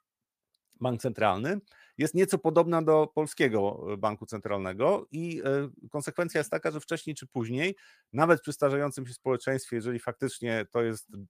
Bank Centralny jest nieco podobna do polskiego banku centralnego, i konsekwencja jest taka, że wcześniej czy później, nawet przy starzejącym się społeczeństwie, jeżeli faktycznie to jest